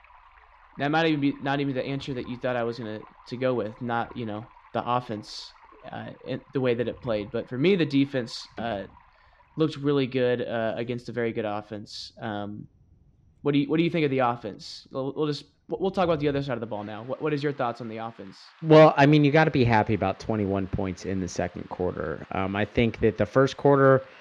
that might even be not even the answer that you thought I was gonna to go with. Not you know the offense, uh, in, the way that it played. But for me, the defense uh, looked really good uh, against a very good offense. Um, what do, you, what do you think of the offense? We'll, we'll just we'll talk about the other side of the ball now. What, what is your thoughts on the offense? Well, I mean, you got to be happy about twenty one points in the second quarter. Um, I think that the first quarter